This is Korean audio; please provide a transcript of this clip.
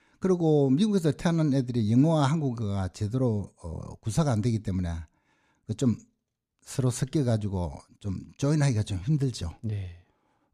그리고 미국에서 태어난 애들이 영어와 한국어가 제대로 어 구사가 안 되기 때문에 그좀 서로 섞여가지고 좀 조인하기가 좀 힘들죠 네.